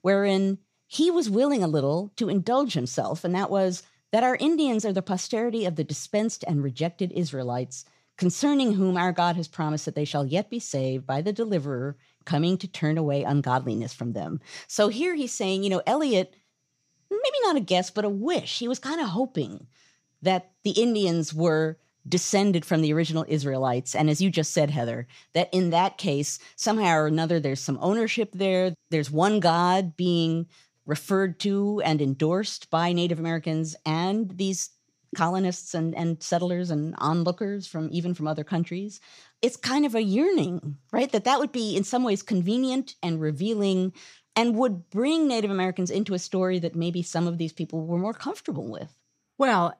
wherein he was willing a little to indulge himself. And that was that our Indians are the posterity of the dispensed and rejected Israelites, concerning whom our God has promised that they shall yet be saved by the deliverer. Coming to turn away ungodliness from them. So here he's saying, you know, Elliot, maybe not a guess, but a wish. He was kind of hoping that the Indians were descended from the original Israelites. And as you just said, Heather, that in that case, somehow or another, there's some ownership there. There's one God being referred to and endorsed by Native Americans and these colonists and, and settlers and onlookers from even from other countries. It's kind of a yearning, right? That that would be in some ways convenient and revealing and would bring Native Americans into a story that maybe some of these people were more comfortable with. Well,